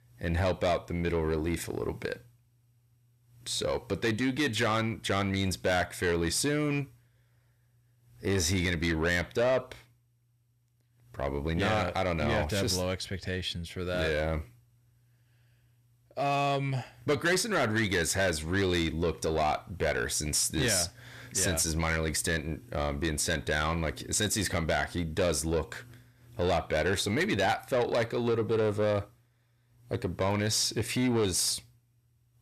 and help out the middle relief a little bit. So, but they do get John John Means back fairly soon. Is he going to be ramped up? probably not. Yeah, I don't know. You have, to have just, low expectations for that. Yeah. Um but Grayson Rodriguez has really looked a lot better since this yeah. since yeah. his minor league stint um uh, being sent down. Like since he's come back, he does look a lot better. So maybe that felt like a little bit of a like a bonus if he was